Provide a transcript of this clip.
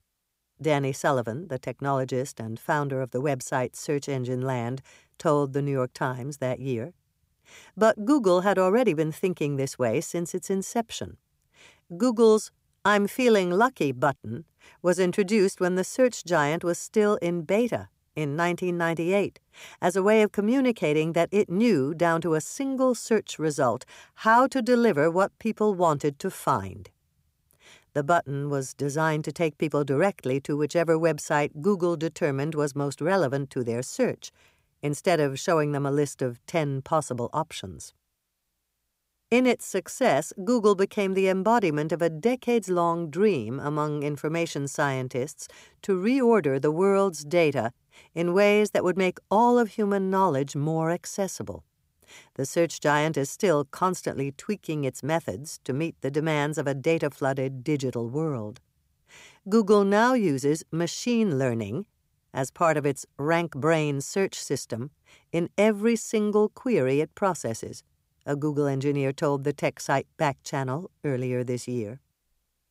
Danny Sullivan, the technologist and founder of the website Search Engine Land, told the New York Times that year. But Google had already been thinking this way since its inception. Google's I'm Feeling Lucky button was introduced when the search giant was still in beta. In 1998, as a way of communicating that it knew, down to a single search result, how to deliver what people wanted to find. The button was designed to take people directly to whichever website Google determined was most relevant to their search, instead of showing them a list of ten possible options. In its success, Google became the embodiment of a decades long dream among information scientists to reorder the world's data in ways that would make all of human knowledge more accessible. The search giant is still constantly tweaking its methods to meet the demands of a data-flooded digital world. Google now uses machine learning as part of its rank brain search system in every single query it processes, a Google engineer told the tech site Backchannel earlier this year.